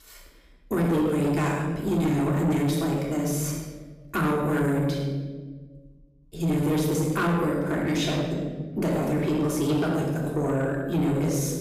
or they break up, you know, and there's like this outward, you know, there's this outward partnership, but that other people see, but like the core, you know, is